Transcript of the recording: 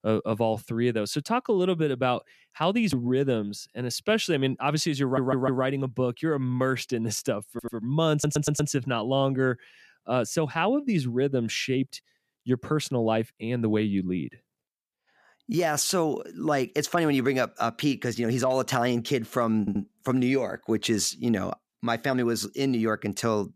of, of all three of those. So, talk a little bit about how these rhythms, and especially, I mean, obviously, as you're writing a book, you're immersed in this stuff for months, if not longer. Uh, so, how have these rhythms shaped your personal life and the way you lead? Yeah, so like it's funny when you bring up uh, Pete because you know he's all Italian kid from from New York, which is you know my family was in New York until